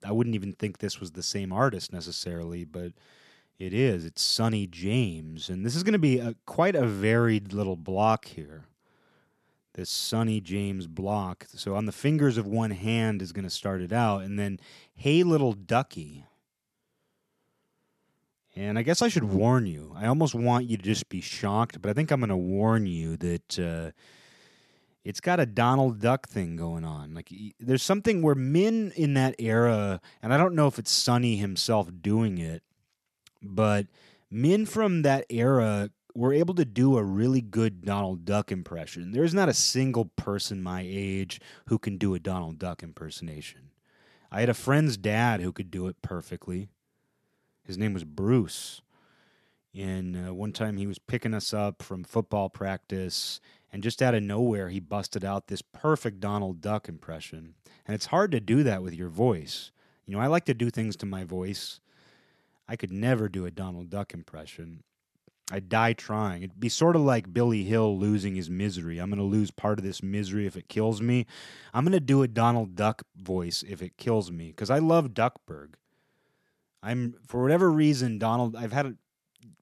I wouldn't even think this was the same artist necessarily but it is it's sonny james and this is going to be a quite a varied little block here this Sunny James block, so on the fingers of one hand is going to start it out, and then, hey, little ducky. And I guess I should warn you. I almost want you to just be shocked, but I think I'm going to warn you that uh, it's got a Donald Duck thing going on. Like there's something where men in that era, and I don't know if it's Sunny himself doing it, but men from that era. We're able to do a really good Donald Duck impression. There's not a single person my age who can do a Donald Duck impersonation. I had a friend's dad who could do it perfectly. His name was Bruce. And uh, one time he was picking us up from football practice and just out of nowhere he busted out this perfect Donald Duck impression. And it's hard to do that with your voice. You know, I like to do things to my voice. I could never do a Donald Duck impression. I would die trying. It'd be sort of like Billy Hill losing his misery. I'm gonna lose part of this misery if it kills me. I'm gonna do a Donald Duck voice if it kills me, because I love Duckburg. I'm for whatever reason Donald. I've had a,